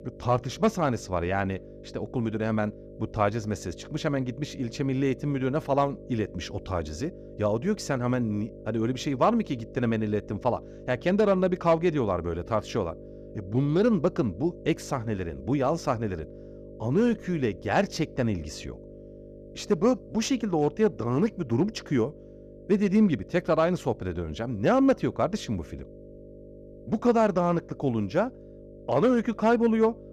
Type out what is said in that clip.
tartışma sahnesi var. Yani işte okul müdürü hemen bu taciz meselesi çıkmış hemen gitmiş ilçe milli eğitim müdürüne falan iletmiş o tacizi. Ya o diyor ki sen hemen hani öyle bir şey var mı ki gittin hemen ilettin falan. Ya kendi aralarında bir kavga ediyorlar böyle tartışıyorlar. E bunların bakın bu ek sahnelerin bu yal sahnelerin anı öyküyle gerçekten ilgisi yok. İşte bu, bu şekilde ortaya dağınık bir durum çıkıyor. Ve dediğim gibi tekrar aynı sohbete döneceğim. Ne anlatıyor kardeşim bu film? Bu kadar dağınıklık olunca Ana öykü kayboluyor